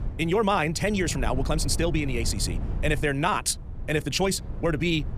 in your mind 10 years from now will clemson still be in the acc and if they're not and if the choice were to be